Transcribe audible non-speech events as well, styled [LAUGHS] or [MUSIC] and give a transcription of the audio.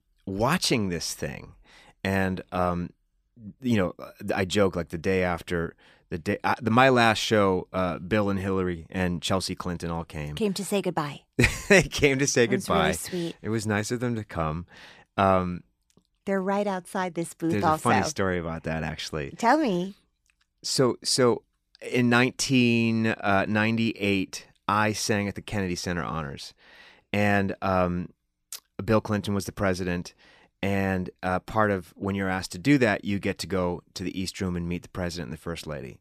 watching this thing and um you know i joke like the day after the day I, the, my last show uh Bill and Hillary and Chelsea Clinton all came came to say goodbye [LAUGHS] they came to say that goodbye was really sweet. it was nice of them to come um they're right outside this booth. There's also, there's a funny story about that. Actually, tell me. So, so in 1998, I sang at the Kennedy Center Honors, and um, Bill Clinton was the president. And uh, part of when you're asked to do that, you get to go to the East Room and meet the president and the first lady.